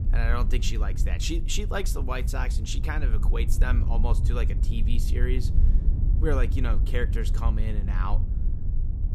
and I don't think she likes that. She she likes the White Sox, and she kind of equates them almost to like a TV series where like you know characters come in and out.